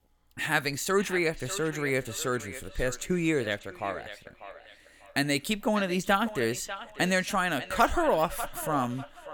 having surgery after surgery after surgery for the past two years after a car accident and they keep going to these doctors and they're trying to cut her off from